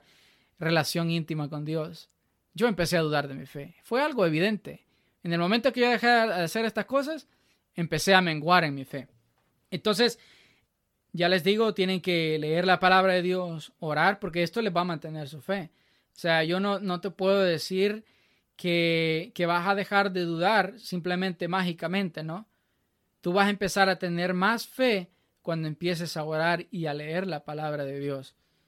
relación íntima con Dios yo empecé a dudar de mi fe. Fue algo evidente. En el momento que yo dejé de hacer estas cosas, empecé a menguar en mi fe. Entonces, ya les digo, tienen que leer la palabra de Dios, orar, porque esto les va a mantener su fe. O sea, yo no, no te puedo decir que, que vas a dejar de dudar simplemente mágicamente, ¿no? Tú vas a empezar a tener más fe cuando empieces a orar y a leer la palabra de Dios.